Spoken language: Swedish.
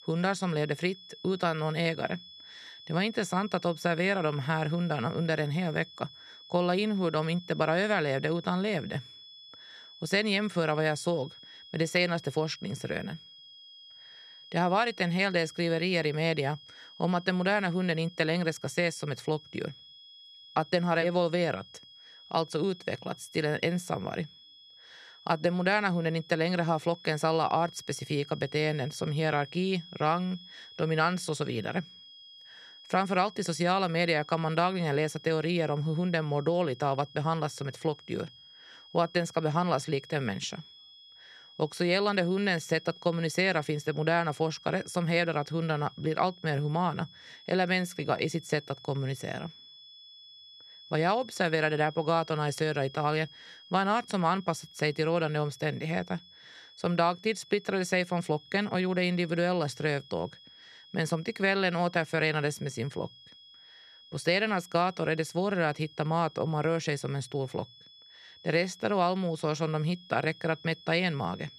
Hundar som levde fritt, utan någon ägare. Det var intressant att observera de här hundarna under en hel vecka. Kolla in hur de inte bara överlevde, utan levde. Och sen jämföra vad jag såg med det senaste forskningsrönen. Det har varit en hel del skriverier i media om att den moderna hunden inte längre ska ses som ett flockdjur. Att den har evolverat, alltså utvecklats till en ensamvarg. Att den moderna hunden inte längre har flockens alla artspecifika beteenden som hierarki, rang, dominans och så vidare. Framförallt i sociala medier kan man dagligen läsa teorier om hur hunden mår dåligt av att behandlas som ett flockdjur och att den ska behandlas likt en människa. Också gällande hundens sätt att kommunicera finns det moderna forskare som hävdar att hundarna blir allt mer humana eller mänskliga i sitt sätt att kommunicera. Vad jag observerade där på gatorna i södra Italien var en art som anpassat sig till rådande omständigheter, som dagtid splittrade sig från flocken och gjorde individuella strövtåg, men som till kvällen återförenades med sin flock. På städernas gator är det svårare att hitta mat om man rör sig som en stor flock. De rester och allmosor som de hittar räcker att mätta i en mage.